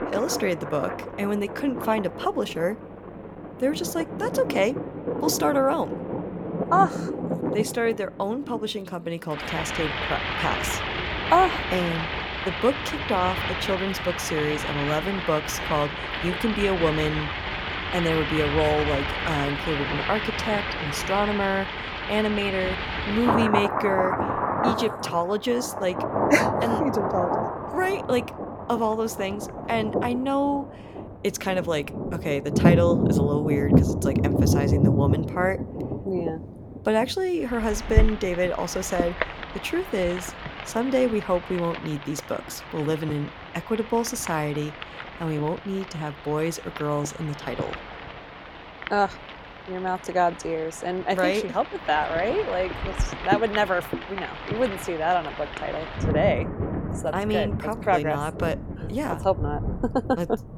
illustrated the book and when they couldn't find a publisher they were just like that's okay we'll start our own ugh they started their own publishing company called cascade Pre- pass ugh and the book kicked off a children's book series of 11 books called you can be a woman and then it would be a role like uh, included an architect an astronomer animator movie maker egyptologist like and, egyptologist right like of all those things and i know it's kind of like okay the title is a little weird because it's like emphasizing the woman part yeah but actually her husband david also said the truth is someday we hope we won't need these books we'll live in an equitable society and we won't need to have boys or girls in the title Ugh, your mouth to god's ears and i think right? she helped with that right like that's, that would never we you know we wouldn't see that on a book title today so I mean, good. probably not, but yeah, let's hope not. let's,